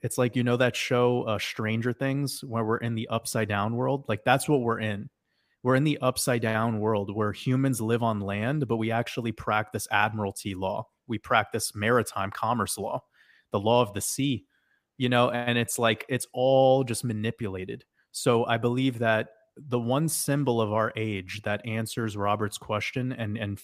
It's like, you know, that show, uh, Stranger Things, where we're in the upside down world? Like, that's what we're in. We're in the upside down world where humans live on land, but we actually practice admiralty law, we practice maritime commerce law, the law of the sea you know and it's like it's all just manipulated so i believe that the one symbol of our age that answers robert's question and and